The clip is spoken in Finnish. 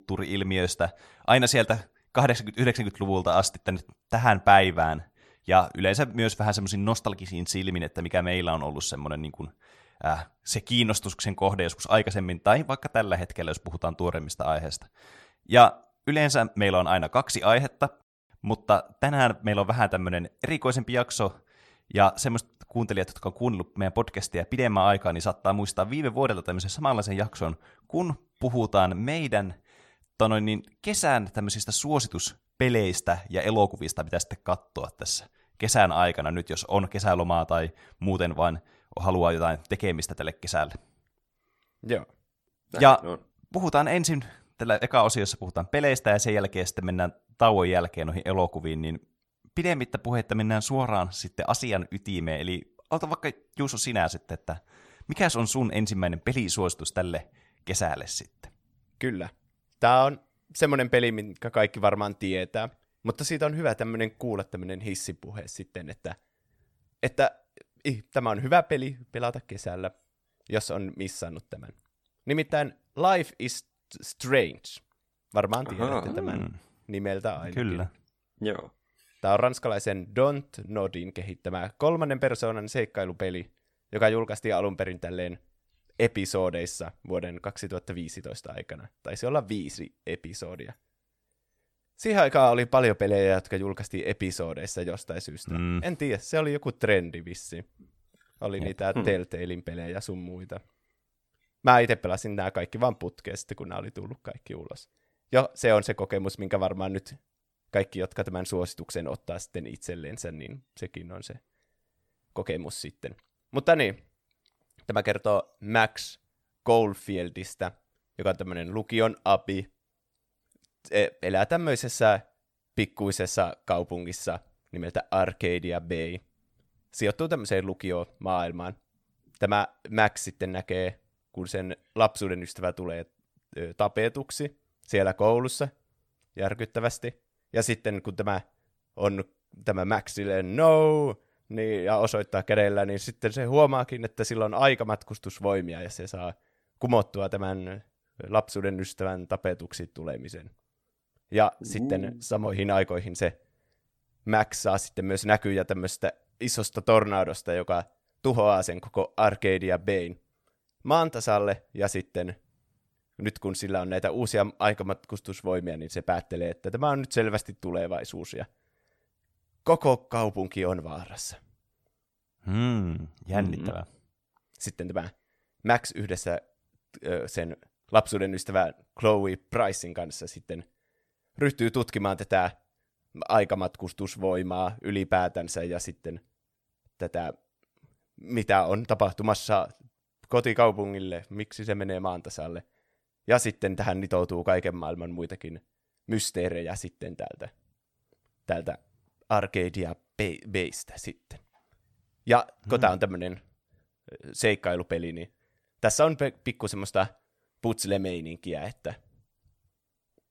aina sieltä 80-90-luvulta asti tämän, tähän päivään. Ja yleensä myös vähän semmoisiin nostalgisiin silmiin, että mikä meillä on ollut semmoinen niin äh, se kiinnostuksen kohde joskus aikaisemmin tai vaikka tällä hetkellä, jos puhutaan tuoreimmista aiheista. Ja yleensä meillä on aina kaksi aihetta, mutta tänään meillä on vähän tämmöinen erikoisempi jakso. Ja semmoiset kuuntelijat, jotka on kuunnellut meidän podcastia pidemmän aikaa, niin saattaa muistaa viime vuodelta tämmöisen samanlaisen jakson, kun puhutaan meidän to, noin niin kesän tämmöisistä suosituspeleistä ja elokuvista mitä sitten katsoa tässä kesän aikana nyt, jos on kesälomaa tai muuten vain haluaa jotain tekemistä tälle kesälle. Joo. Näin. Ja puhutaan ensin tällä eka osiossa puhutaan peleistä ja sen jälkeen sitten mennään tauon jälkeen noihin elokuviin, niin pidemmittä puhetta mennään suoraan sitten asian ytimeen. Eli ota vaikka Juuso sinä sitten, että mikä on sun ensimmäinen pelisuositus tälle kesälle sitten? Kyllä. Tämä on semmoinen peli, minkä kaikki varmaan tietää. Mutta siitä on hyvä tämmönen, kuulla tämmönen hissipuhe sitten, että, että ih, tämä on hyvä peli pelata kesällä, jos on missannut tämän. Nimittäin Life is Strange. Varmaan tiedätte Aha, tämän mm. nimeltä Kyllä. ainakin. Kyllä. Joo. Tämä on ranskalaisen Don't Nodin kehittämä kolmannen persoonan seikkailupeli, joka julkaistiin alun perin episodeissa vuoden 2015 aikana. Taisi olla viisi episodia. Siihen aikaan oli paljon pelejä, jotka julkaistiin episodeissa jostain syystä. Mm. En tiedä, se oli joku trendivissi. Oli mm. niitä telteilin pelejä ja sun muita. Mä itse pelasin nämä kaikki vain putkeesti, kun nämä oli tullut kaikki ulos. Joo, se on se kokemus, minkä varmaan nyt kaikki, jotka tämän suosituksen ottaa sitten itsellensä, niin sekin on se kokemus sitten. Mutta niin, tämä kertoo Max Goldfieldistä, joka on tämmöinen Lukion api elää tämmöisessä pikkuisessa kaupungissa nimeltä Arcadia Bay. Sijoittuu tämmöiseen lukio-maailmaan. Tämä Max sitten näkee, kun sen lapsuuden ystävä tulee tapetuksi siellä koulussa järkyttävästi. Ja sitten kun tämä on tämä Maxille no, niin, ja osoittaa kädellä, niin sitten se huomaakin, että sillä on aika matkustusvoimia ja se saa kumottua tämän lapsuuden ystävän tapetuksi tulemisen. Ja mm. sitten samoihin aikoihin se. Max saa sitten myös näkyjä tämmöistä isosta tornaudosta, joka tuhoaa sen koko Arcadia Bain maantasalle. Ja sitten nyt kun sillä on näitä uusia aikamatkustusvoimia, niin se päättelee, että tämä on nyt selvästi tulevaisuus ja koko kaupunki on vaarassa. Hmm, Jännittävää. Mm. Sitten tämä Max yhdessä sen lapsuuden ystävän Chloe Pricein kanssa sitten ryhtyy tutkimaan tätä aikamatkustusvoimaa ylipäätänsä ja sitten tätä, mitä on tapahtumassa kotikaupungille, miksi se menee maantasalle. Ja sitten tähän nitoutuu kaiken maailman muitakin mysteerejä sitten täältä, täältä Arcadia Baystä Be- sitten. Ja kun mm. tämä on tämmöinen seikkailupeli, niin tässä on pe- pikku semmoista meinkiä, että